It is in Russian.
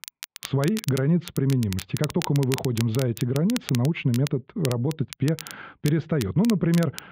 свои границы применимости. Как только мы выходим за эти границы, научный метод работать перестает. Ну, например,